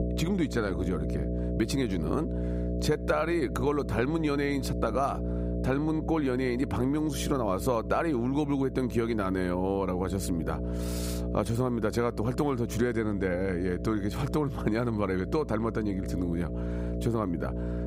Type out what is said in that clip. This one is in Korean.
지금도 있잖아요. 그죠? 이렇게 매칭해주는. 제 딸이 그걸로 닮은 연예인 찾다가 닮은 꼴 연예인이 박명수 씨로 나와서 딸이 울고불고 했던 기억이 나네요. 라고 하셨습니다. 아 죄송합니다. 제가 또 활동을 더 줄여야 되는데 예, 또 이렇게 활동을 많이 하는 바람에 또 닮았다는 얘기를 듣는군요. 죄송합니다.